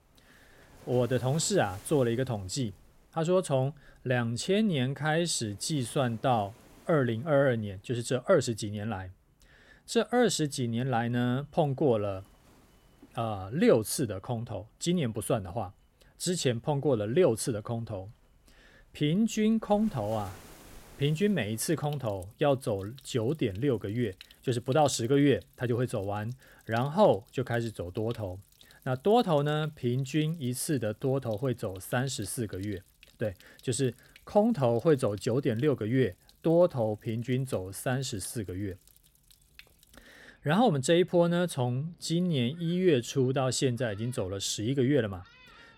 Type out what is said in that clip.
。我的同事啊，做了一个统计。他说，从两千年开始计算到二零二二年，就是这二十几年来，这二十几年来呢，碰过了啊六、呃、次的空头。今年不算的话，之前碰过了六次的空头，平均空头啊，平均每一次空头要走九点六个月，就是不到十个月，它就会走完，然后就开始走多头。那多头呢，平均一次的多头会走三十四个月。对，就是空头会走九点六个月，多头平均走三十四个月。然后我们这一波呢，从今年一月初到现在已经走了十一个月了嘛